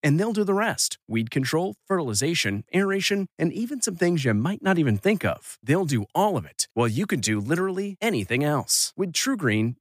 and they'll do the rest: weed control, fertilization, aeration, and even some things you might not even think of. They'll do all of it, while well, you can do literally anything else. With True Green,